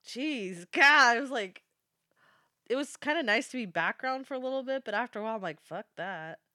Jeez, god, I was like it was kind of nice to be background for a little bit, but after a while I'm like fuck that.